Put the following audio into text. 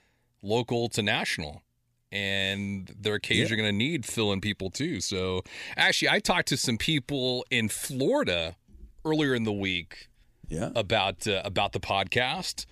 local to national, and they are are going to need filling people too. So actually, I talked to some people in Florida earlier in the week, yeah, about uh, about the podcast